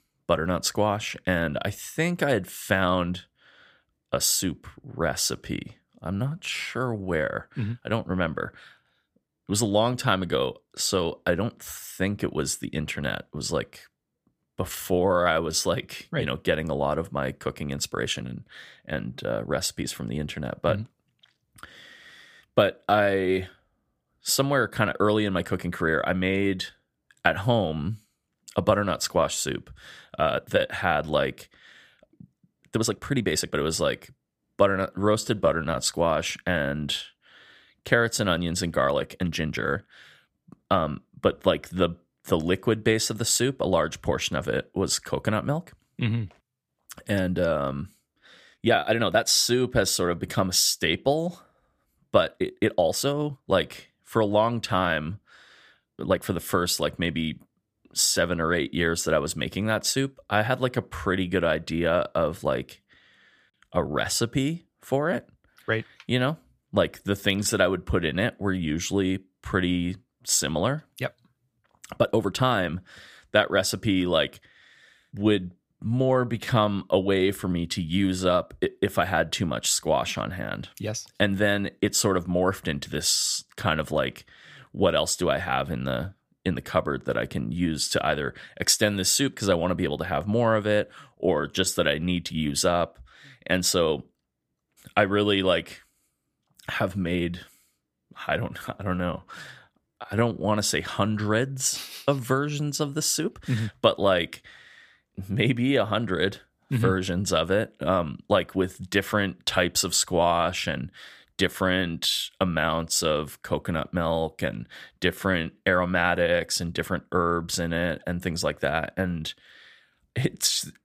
butternut squash, and I think I had found a soup recipe i'm not sure where mm-hmm. i don't remember it was a long time ago so i don't think it was the internet it was like before i was like right. you know getting a lot of my cooking inspiration and, and uh, recipes from the internet but mm-hmm. but i somewhere kind of early in my cooking career i made at home a butternut squash soup uh, that had like that was like pretty basic but it was like Butternut, roasted butternut squash and carrots and onions and garlic and ginger um but like the the liquid base of the soup a large portion of it was coconut milk mm-hmm. and um yeah I don't know that soup has sort of become a staple but it it also like for a long time like for the first like maybe seven or eight years that I was making that soup I had like a pretty good idea of like, a recipe for it, right? You know, like the things that I would put in it were usually pretty similar. Yep. But over time, that recipe like would more become a way for me to use up if I had too much squash on hand. Yes. And then it sort of morphed into this kind of like, what else do I have in the in the cupboard that I can use to either extend the soup because I want to be able to have more of it, or just that I need to use up. And so I really like have made, I don't, I don't know, I don't want to say hundreds of versions of the soup, mm-hmm. but like maybe a hundred mm-hmm. versions of it, um, like with different types of squash and different amounts of coconut milk and different aromatics and different herbs in it and things like that. And,